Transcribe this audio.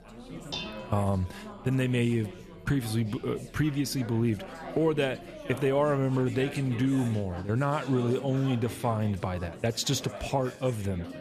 than they may have previously uh, previously believed. Or that if they are a member, they can do more. They're not really only defined by that. That's just a part of them.